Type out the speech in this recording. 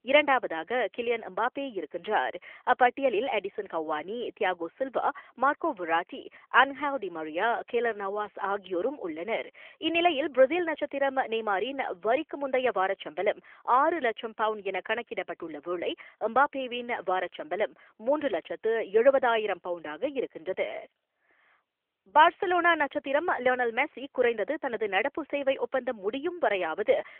இரண்டாவதாக கிலியன் பாபே இருக்கின்றார் அப்பட்டியலில் addition Cavani Tiago Silva Marco வொராட்டி அன்ஹாதி Maria கேலர் Nawaz ஆகியோரும் உள்ளனர் பிரேசில் நட்சத்திரம் நேமாரின் வரிக்கு முந்தைய வாரச் சம்பளம் ஆறு லட்சம் பவுண்ட் என கணக்கிடப்பட்டுள்ள வேளை அம்பாபேவின் சம்பளம் மூன்று லட்சத்து எழுபதாயிரம் பவுண்டாக இருக்கின்றது பார்சலோனா நட்சத்திரம் லோனல் மெஸ்ஸி குறைந்தது தனது நடப்பு சேவை ஒப்பந்தம் முடியும் வரையாவது